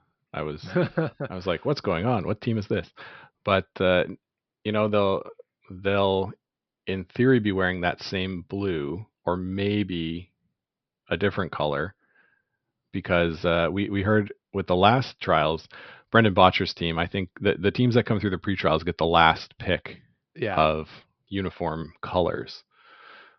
i was i was like what's going on what team is this but uh, you know they'll they'll in theory be wearing that same blue or maybe a different color because uh, we we heard with the last trials Brendan Botcher's team I think the, the teams that come through the pre-trials get the last pick yeah. of uniform colors